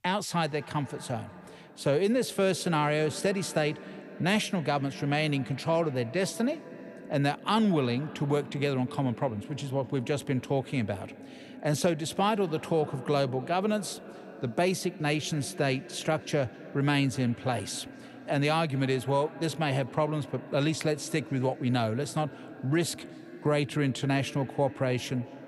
outside their comfort zone. So in this first scenario, steady state, national governments remain in control of their destiny and they're unwilling to work together on common problems, which is what we've just been talking about. and so despite all the talk of global governance, the basic nation-state structure remains in place. and the argument is, well, this may have problems, but at least let's stick with what we know. let's not risk greater international cooperation,